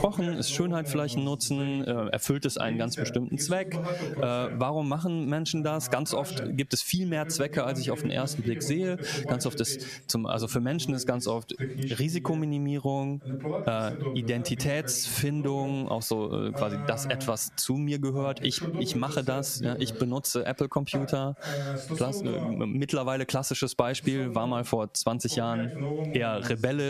ist Schönheit vielleicht ein Nutzen, äh, erfüllt es einen ganz bestimmten Zweck, äh, warum machen Menschen das? Ganz oft gibt es viel mehr Zwecke, als ich auf den ersten Blick sehe. Ganz oft ist zum, also für Menschen ist ganz oft Risikominimierung, äh, Identitätsfindung, auch so äh, quasi das etwas zu mir gehört. Ich, ich mache das, ja? ich benutze Apple Computer. Klasse, äh, mittlerweile klassisches Beispiel war mal vor 20 Jahren Eher